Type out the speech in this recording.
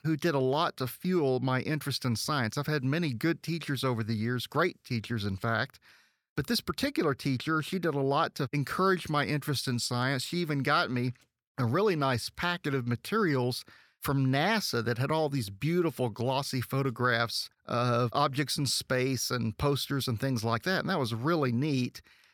who did a lot to fuel my interest in science. I've had many good teachers over the years, great teachers, in fact. But this particular teacher, she did a lot to encourage my interest in science. She even got me. A really nice packet of materials from NASA that had all these beautiful, glossy photographs of objects in space and posters and things like that. And that was really neat.